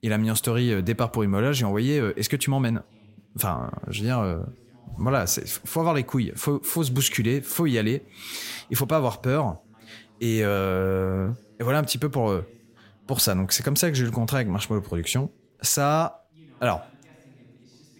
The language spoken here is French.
il a mis en story euh, départ pour Rimolage. J'ai envoyé euh, est-ce que tu m'emmènes Enfin, je veux dire, euh, voilà, il faut avoir les couilles. Il faut, faut se bousculer, il faut y aller. Il ne faut pas avoir peur. Et, euh, et voilà, un petit peu pour. Eux pour ça, donc c'est comme ça que j'ai eu le contrat avec Marshmallow Productions, ça, alors,